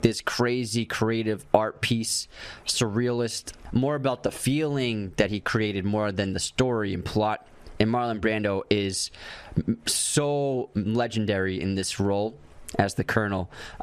this crazy creative art piece, surrealist. More about the feeling that he created, more than the story and plot. And Marlon Brando is m- so legendary in this role as the Colonel.